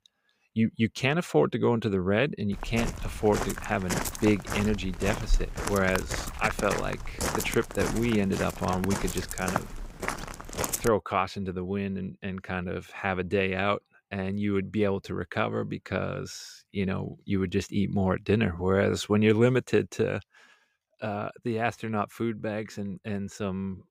you you can't afford to go into the red and you can't afford to have a big energy deficit whereas i felt like the trip that we ended up on we could just kind of throw caution to the wind and, and kind of have a day out and you would be able to recover because you know you would just eat more at dinner whereas when you're limited to uh, the astronaut food bags and, and some